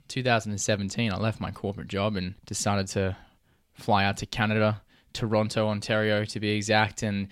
2017. I left my corporate job and decided to fly out to Canada, Toronto, Ontario, to be exact. And